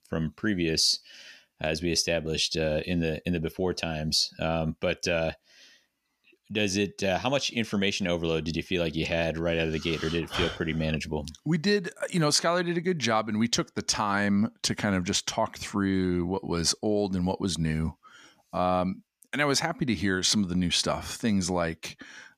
from previous as we established uh in the in the before times, um but uh does it? Uh, how much information overload did you feel like you had right out of the gate, or did it feel pretty manageable? We did. You know, Scholar did a good job, and we took the time to kind of just talk through what was old and what was new. Um, and I was happy to hear some of the new stuff, things like